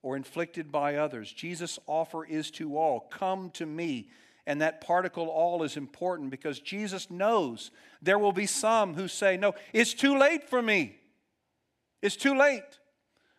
or inflicted by others jesus' offer is to all come to me and that particle all is important because jesus knows there will be some who say no it's too late for me it's too late